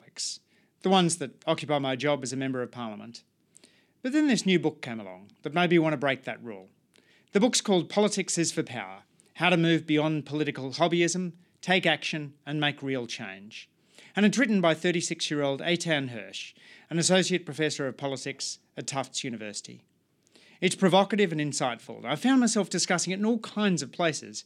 the ones that occupy my job as a Member of Parliament. But then this new book came along that maybe me want to break that rule. The book's called Politics is for Power How to Move Beyond Political Hobbyism, Take Action, and Make Real Change. And it's written by 36 year old Eitan Hirsch, an associate professor of politics at Tufts University. It's provocative and insightful. I found myself discussing it in all kinds of places,